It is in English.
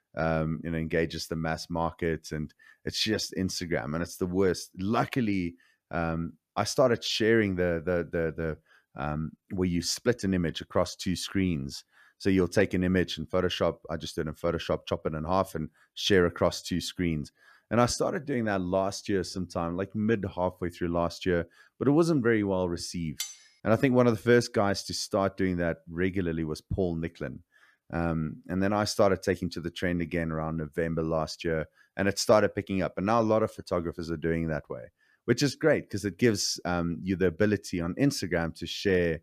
um, you know, engages the mass market. And it's just Instagram and it's the worst. Luckily, um, I started sharing the the, the, the um, where you split an image across two screens. So you'll take an image in Photoshop. I just did in Photoshop, chop it in half and share across two screens. And I started doing that last year, sometime like mid halfway through last year. But it wasn't very well received. And I think one of the first guys to start doing that regularly was Paul Nicklin. Um, and then I started taking to the trend again around November last year, and it started picking up. And now a lot of photographers are doing that way. Which is great because it gives um, you the ability on Instagram to share,